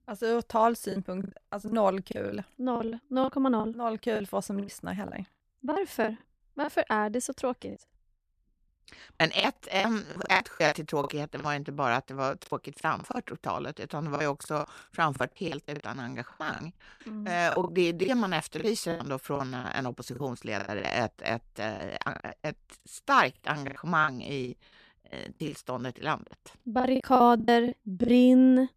Alltså Ur talsynpunkt, alltså noll kul. Noll, 0,0. Noll kul för oss som lyssnar heller. Varför? Varför är det så tråkigt? Men ett, en, ett skäl till tråkigheten var inte bara att det var tråkigt framfört utan det var ju också framfört helt utan engagemang. Mm. Eh, och det är det man efterlyser ändå från en oppositionsledare. Ett, ett, eh, ett starkt engagemang i eh, tillståndet i landet. Barrikader, brinn,